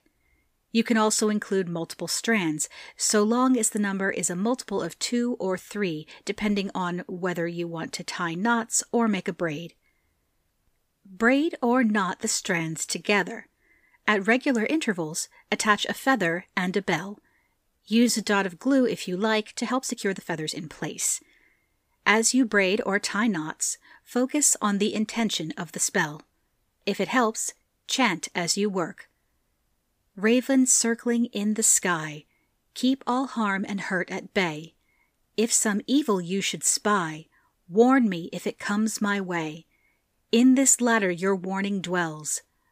You can also include multiple strands, so long as the number is a multiple of two or three, depending on whether you want to tie knots or make a braid. Braid or knot the strands together. At regular intervals, attach a feather and a bell. Use a dot of glue if you like to help secure the feathers in place. As you braid or tie knots, Focus on the intention of the spell. If it helps, chant as you work. Raven circling in the sky, keep all harm and hurt at bay. If some evil you should spy, warn me if it comes my way. In this ladder, your warning dwells.